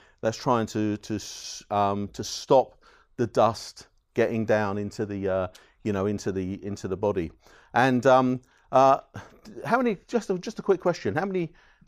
that's trying to to um, to stop the dust getting down into the uh you know into the into the body and um uh how many just a, just a quick question how many